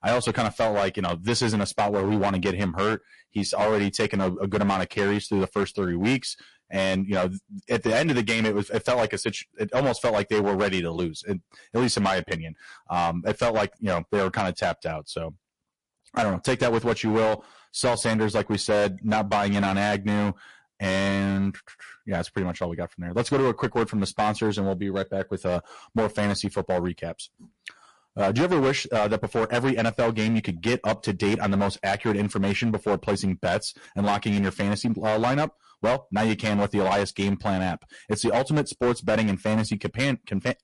i also kind of felt like you know this isn't a spot where we want to get him hurt he's already taken a, a good amount of carries through the first three weeks and you know th- at the end of the game it was it felt like a situation it almost felt like they were ready to lose it, at least in my opinion um, it felt like you know they were kind of tapped out so i don't know take that with what you will sell sanders like we said not buying in on agnew and yeah that's pretty much all we got from there let's go to a quick word from the sponsors and we'll be right back with a more fantasy football recaps uh, do you ever wish uh, that before every NFL game, you could get up to date on the most accurate information before placing bets and locking in your fantasy uh, lineup? Well, now you can with the Elias Game Plan app. It's the ultimate sports betting and fantasy compa-